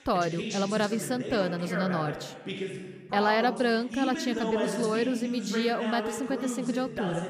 Ela morava em Santana, na Zona Norte. Ela era branca, ela tinha cabelos loiros e media 1,55m de altura.